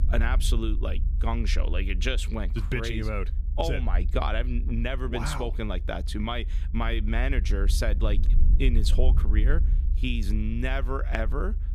an absolute like gung Show. Like it just went just crazy. bitching you out. Oh my god, I've never been wow. spoken like that to. My my manager said like in his whole career, he's never ever